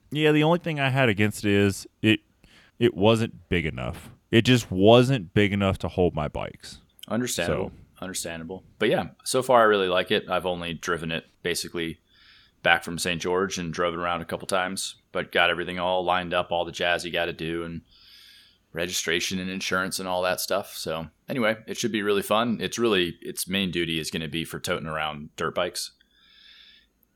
yeah the only thing i had against it is it, it wasn't big enough it just wasn't big enough to hold my bikes understandable so. understandable but yeah so far i really like it i've only driven it basically back from st george and drove it around a couple times but got everything all lined up all the jazz you gotta do and registration and insurance and all that stuff. So anyway, it should be really fun. It's really its main duty is going to be for toting around dirt bikes.